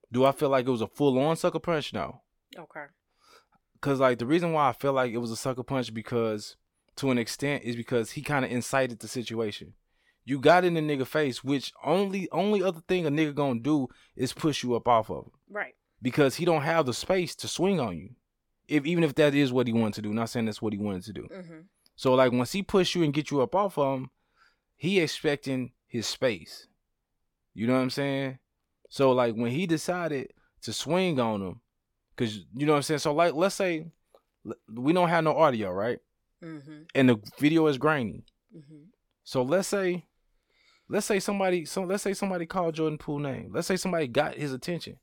Do I feel like it was a full-on sucker punch? No. Okay. Cause like the reason why I feel like it was a sucker punch because to an extent is because he kind of incited the situation. You got in the nigga face, which only only other thing a nigga gonna do is push you up off of him. Right. Because he don't have the space to swing on you. If, even if that is what he wanted to do, not saying that's what he wanted to do. Mm-hmm. So like once he push you and get you up off of him, he expecting his space. You know what I'm saying? So like when he decided to swing on him, cause you know what I'm saying. So like let's say we don't have no audio, right? Mm-hmm. And the video is grainy. Mm-hmm. So let's say let's say somebody so let's say somebody called Jordan Pool name. Let's say somebody got his attention,